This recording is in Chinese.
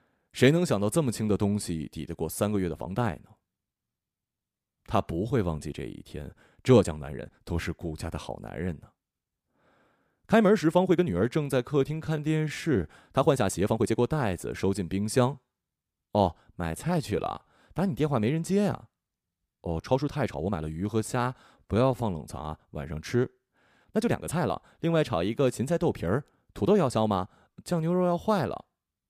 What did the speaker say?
谁能想到这么轻的东西抵得过三个月的房贷呢？他不会忘记这一天。浙江男人都是顾家的好男人呢、啊。开门时，方慧跟女儿正在客厅看电视。她换下鞋，方慧接过袋子收进冰箱。哦，买菜去了，打你电话没人接呀、啊。哦，超市太吵，我买了鱼和虾，不要放冷藏啊，晚上吃。那就两个菜了，另外炒一个芹菜豆皮儿，土豆要削吗？酱牛肉要坏了。